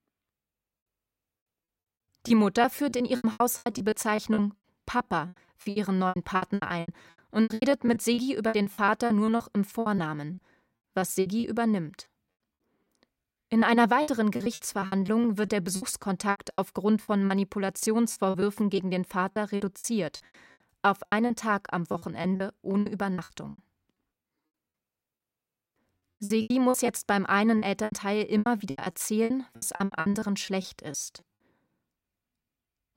Die Mutter führt in ihrem Haushalt die Bezeichnung Papa für ihren neuen Partner ein und redet mit Siggi über den Vater nur noch im Vornamen was Segi übernimmt. In einer weiteren Gerichtsverhandlung wird der Besuchskontakt aufgrund von Manipulationsvorwürfen gegen den Vater reduziert auf einen Tag am Wochenende ohne Übernachtung. Segi muss jetzt beim einen Elternteil immer wieder erzählen, was am anderen schlecht ist.